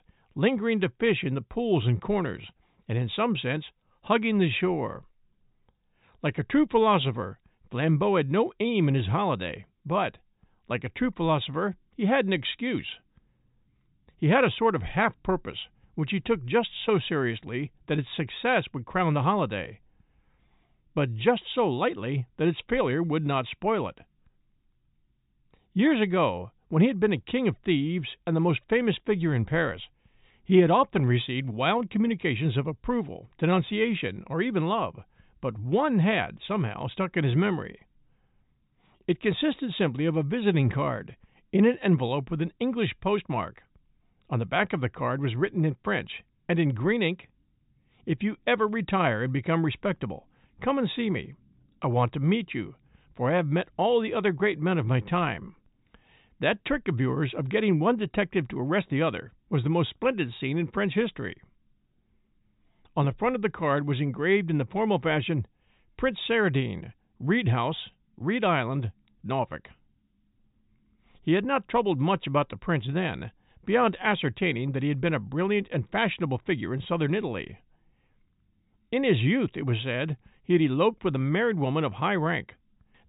lingering to fish in the pools and corners, and in some sense hugging the shore. Like a true philosopher, Flambeau had no aim in his holiday, but, like a true philosopher, he had an excuse. He had a sort of half purpose, which he took just so seriously that its success would crown the holiday, but just so lightly that its failure would not spoil it. Years ago, when he had been a king of thieves and the most famous figure in Paris, he had often received wild communications of approval, denunciation, or even love, but one had somehow stuck in his memory. It consisted simply of a visiting card. In an envelope with an English postmark. On the back of the card was written in French and in green ink If you ever retire and become respectable, come and see me. I want to meet you, for I have met all the other great men of my time. That trick of yours of getting one detective to arrest the other was the most splendid scene in French history. On the front of the card was engraved in the formal fashion Prince Saradine, Reed House, Reed Island, Norfolk he had not troubled much about the prince then, beyond ascertaining that he had been a brilliant and fashionable figure in southern Italy. In his youth, it was said, he had eloped with a married woman of high rank.